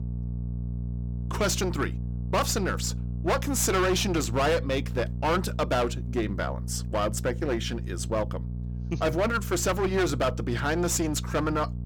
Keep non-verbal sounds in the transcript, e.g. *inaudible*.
Question three. Buffs and nerfs. What consideration does Riot make that aren't about game balance? Wild speculation is welcome. *laughs* I've wondered for several years about the behind-the-scenes